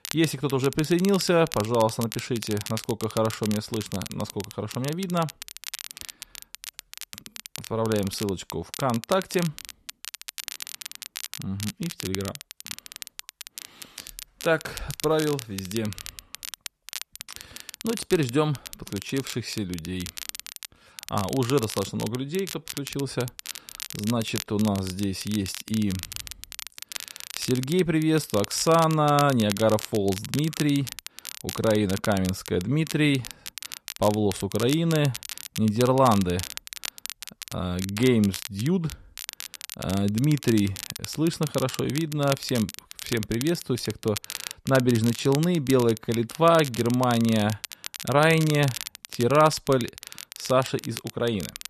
Если кто-то уже присоединился, пожалуйста, напишите, насколько хорошо мне слышно, насколько хорошо меня видно. Отправляем ссылочку ВКонтакте uh-huh. и в Телеграм. Так, отправил везде. Ну, теперь ждем подключившихся людей. А, уже достаточно много людей, кто подключился. Значит, у нас здесь есть и Сергей, приветствую, Оксана, Ниагара Фолс, Дмитрий, Украина, Каменская, Дмитрий, Павлос, Украины, Нидерланды, Геймс, Дьюд, Дмитрий, слышно хорошо видно, всем Всем приветствую, всех, кто набережной Челны, Белая Калитва, Германия, Райне, Тирасполь, Саша из Украины.